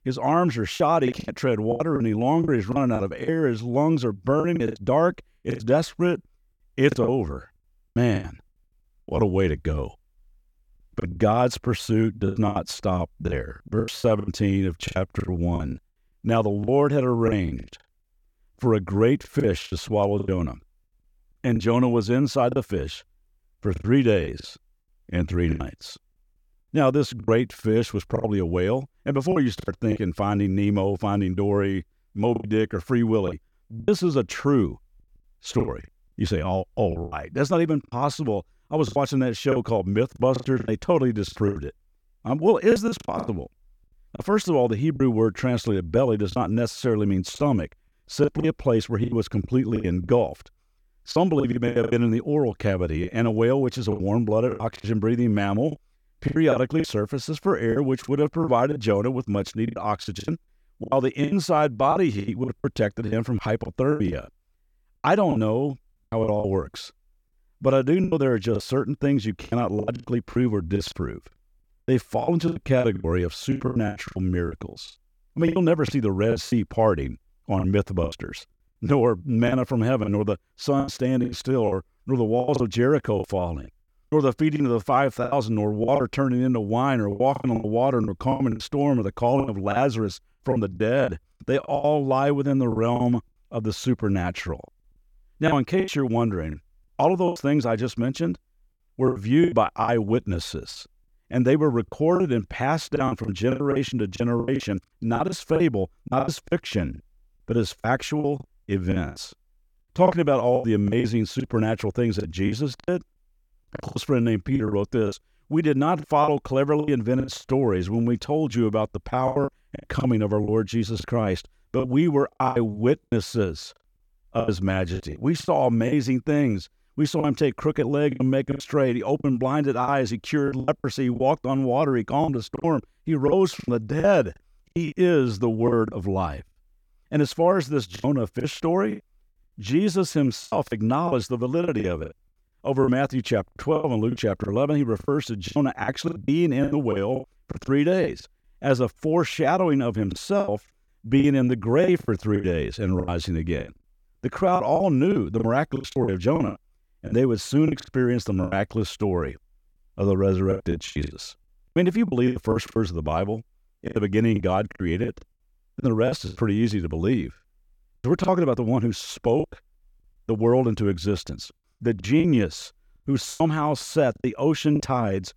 His arms are shot, he can't tread water any longer, he's running out of air, his lungs are burning, it's dark, it's desperate, it's over. Man, what a way to go. But God's pursuit does not stop there. Verse 17 of chapter 1. Now the Lord had arranged for a great fish to swallow Jonah, and Jonah was inside the fish for 3 days and 3 nights. Now this great fish was probably a whale, and before you start thinking finding Nemo, finding Dory, Moby Dick or Free Willy, this is a true story. You say, "Oh, all, all right, that's not even possible. I was watching that show called "Mythbusters," and they totally disproved it. Um, well, is this possible? Now, first of all, the Hebrew word translated "belly" does not necessarily mean stomach, simply a place where he was completely engulfed. Some believe he may have been in the oral cavity, and a whale which is a warm-blooded oxygen-breathing mammal, periodically surfaces for air, which would have provided Jonah with much-needed oxygen, while the inside body heat would have protected him from hypothermia. I don't know how it all works. But I do know there are just certain things you cannot logically prove or disprove. They fall into the category of supernatural miracles. I mean you'll never see the red sea parting on mythbusters, nor manna from heaven, nor the sun standing still, or, nor the walls of Jericho falling, nor the feeding of the 5000, nor water turning into wine, or walking on the water, nor calming a storm, or the calling of Lazarus from the dead. They all lie within the realm of the supernatural. Now, in case you're wondering, all of those things I just mentioned were viewed by eyewitnesses, and they were recorded and passed down from generation to generation, not as fable, not as fiction, but as factual events. Talking about all the amazing supernatural things that Jesus did, a close friend named Peter wrote this We did not follow cleverly invented stories when we told you about the power and coming of our Lord Jesus Christ, but we were eyewitnesses. Of His Majesty. We saw amazing things. We saw Him take crooked legs and make them straight. He opened blinded eyes. He cured leprosy. He walked on water. He calmed a storm. He rose from the dead. He is the Word of Life. And as far as this Jonah fish story, Jesus Himself acknowledged the validity of it. Over Matthew chapter 12 and Luke chapter 11, He refers to Jonah actually being in the whale for three days as a foreshadowing of Himself being in the grave for three days and rising again. The crowd all knew the miraculous story of Jonah, and they would soon experience the miraculous story of the resurrected Jesus. I mean, if you believe the first words of the Bible, in the beginning God created, then the rest is pretty easy to believe. Because we're talking about the one who spoke the world into existence, the genius who somehow set the ocean tides